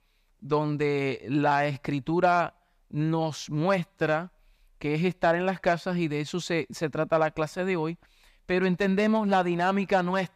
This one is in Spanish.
donde la escritura nos muestra, que es estar en las casas y de eso se, se trata la clase de hoy, pero entendemos la dinámica